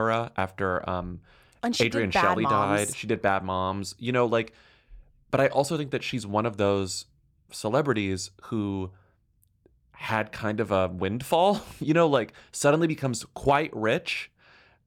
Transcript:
after um she Adrian Shelley moms. died. She did bad moms, you know, like but I also think that she's one of those celebrities who had kind of a windfall, you know, like suddenly becomes quite rich,